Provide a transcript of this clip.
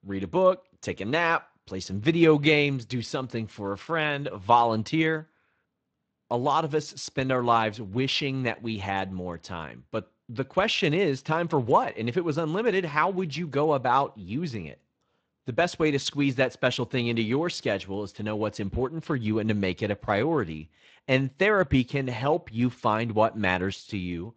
Read a book, take a nap, play some video games, do something for a friend, volunteer. A lot of us spend our lives wishing that we had more time. But the question is, time for what? And if it was unlimited, how would you go about using it? The best way to squeeze that special thing into your schedule is to know what's important for you and to make it a priority. And therapy can help you find what matters to you